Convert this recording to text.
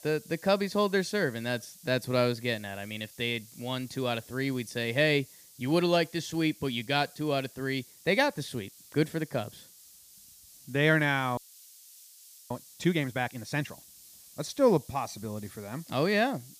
the cubbies hold their serve, and that's that's what I was getting at. I mean, if they had won two out of three, we'd say, hey, you would have liked the sweep, but you got two out of three. They got the sweep. Good for the Cubs. They are now two games back in the central. That's still a possibility for them. Oh yeah.